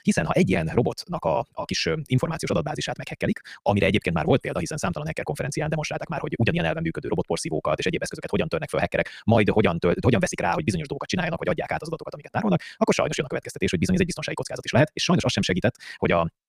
Hiszen, ha egy ilyen robotnak a a kis információs adatbázisát meghekkelik, amire egyébként már volt példa, hiszen számtalan hacker konferencián demonstrálták már, hogy ugyanilyen elven működő robotporszívókat és egyéb eszközöket hogyan törnek föl hackerek, majd hogyan, töl, hogyan veszik rá, hogy bizonyos dolgokat csináljanak, vagy adják át az adatokat, amiket tárolnak, akkor sajnos jön a következtetés, hogy bizony ez egy biztonsági kockázat is lehet, és sajnos az sem segített, hogy a...